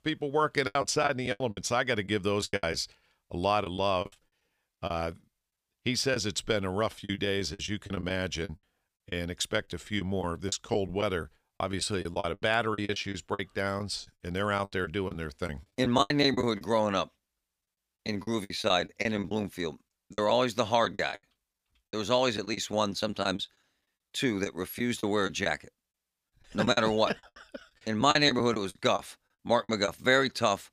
people working outside in the elements. I got to give those guys a lot of love. Uh, he says it's been a rough few days, as you can imagine, and expect a few more of this cold weather. Obviously, a lot of battery issues, breakdowns, and they're out there doing their thing. In my neighborhood growing up in Groovy Side and in Bloomfield, they're always the hard guy. There was always at least one, sometimes two, that refused to wear a jacket, no matter what. In my neighborhood it was Guff, Mark McGuff, very tough,